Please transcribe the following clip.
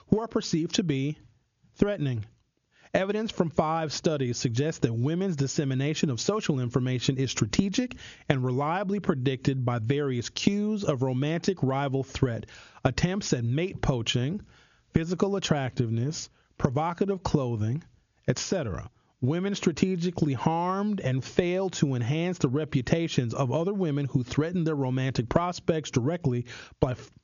who are perceived to be threatening. Evidence from five studies suggests that women's dissemination of social information is strategic and reliably predicted by various cues of romantic rival threat, attempts at mate poaching, physical attractiveness, provocative clothing, etc. Women strategically harmed and failed to enhance the reputations of other women who threatened their romantic prospects directly by, f-